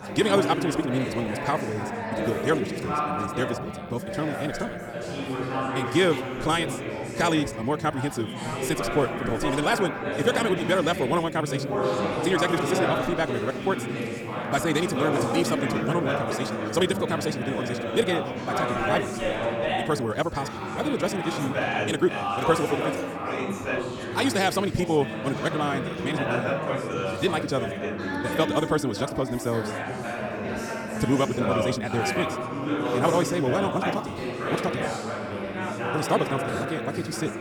Giving others the opportunity to speak in a meeting is one of the most powerful ways we can build their leadership skills and raise their visibility, both internally and externally, and give clients, colleagues a more comprehensive Sense of support from the whole team. And then, last one if your comment would be better left for a one on one conversation, senior executives consistently offer feedback on their direct reports by saying they need to learn when to leave something to a one on one conversation. So many difficult conversations within an organization can be mitigated by talking privately to someone in person wherever possible rather than addressing the issue in a group where the person will feel defensive. I used to have so many people. On the director line, the, the management line, that didn't like each other, that felt the other person was juxtaposing themselves to move up within the organization at their expense. And I would always say, Well, why don't why don't you go talk to him? Why don't you talk to her? There's a Starbucks downstairs. Why can't why can't you sit